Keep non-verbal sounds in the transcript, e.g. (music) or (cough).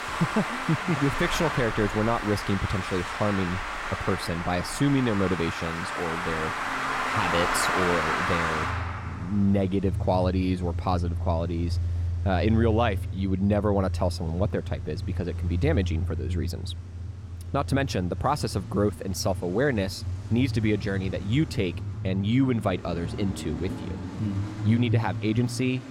(laughs) (laughs) with fictional characters we're not risking potentially harming a person by assuming their motivations or their habits or their negative qualities or positive qualities uh, in real life you would never want to tell someone what their type is because it can be damaging for those reasons not to mention, the process of growth and self awareness needs to be a journey that you take and you invite others into with you. Mm. You need to have agency